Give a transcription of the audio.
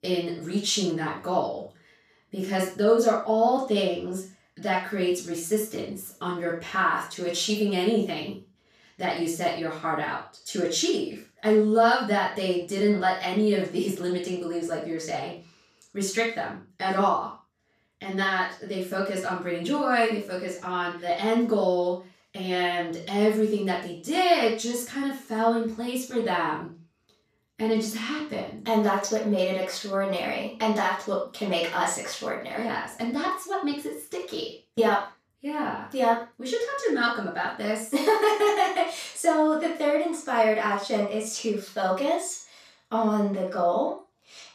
in reaching that goal. Because those are all things that creates resistance on your path to achieving anything that you set your heart out to achieve. I love that they didn't let any of these limiting beliefs like you're saying restrict them at all. And that they focused on bringing joy, they focused on the end goal and everything that they did just kind of fell in place for them. And it just happened. And that's what made it extraordinary and that's what can make us extraordinary. Yes, and that's what makes it sticky. Yep. Yeah. Yeah. Yeah, we should talk to Malcolm about this. so, the third inspired action is to focus on the goal